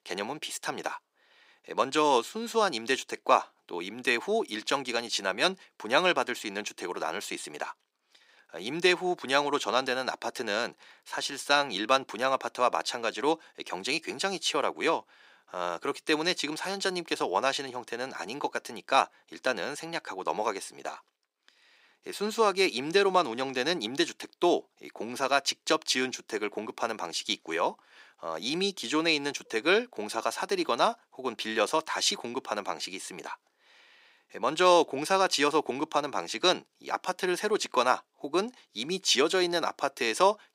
개념은 비슷합니다. 먼저 순수한 임대주택과 또 임대 후 일정 기간이 지나면 분양을 받을 수 있는 주택으로 나눌 수 있습니다. 임대 후 분양으로 전환되는 아파트는 사실상 일반 분양 아파트와 마찬가지로 경쟁이 굉장히 치열하고요. 그렇기 때문에 지금 사연자님께서 원하시는 형태는 아닌 것 같으니까 일단은 생략하고 넘어가겠습니다. 순수하게 임대로만 운영되는 임대 주택도 공사가 직접 지은 주택을 공급하는 방식이 있고요. 이미 기존에 있는 주택을 공사가 사들이거나 혹은 빌려서 다시 공급하는 방식이 있습니다. 먼저 공사가 지어서 공급하는 방식은 이 아파트를 새로 짓거나 혹은 이미 지어져 있는 아파트에서